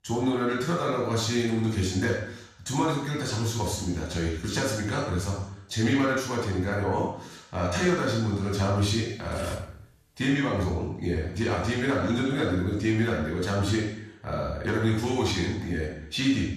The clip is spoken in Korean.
좋은 노래를 틀어달라고 하시는 분도 계신데, 두 마리 도끼를 다 잡을 수가 없습니다, 저희. 그렇지 않습니까? 그래서, 재미만을 추구할 테니까요. 아, 타이어다신 분들은 잠시, 아, DMB 방송, 예, 디, 아, DMB는 안, 운전중이안 되는군요. DMB는 안 되고, 잠시, 아, 여러분이 구워오신, 예, CD